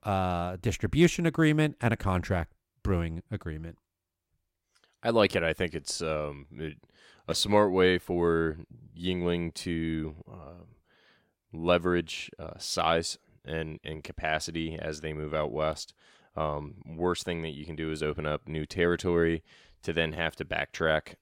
distribution agreement and a contract brewing agreement. I like it. I think it's um, a smart way for Yingling to um, leverage uh, size and, and capacity as they move out west. Um, worst thing that you can do is open up new territory to then have to backtrack